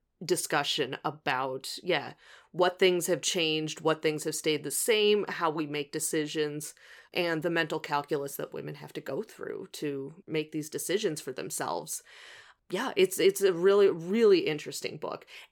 discussion about yeah what things have changed what things have stayed the same how we make decisions and the mental calculus that women have to go through to make these decisions for themselves yeah it's it's a really really interesting book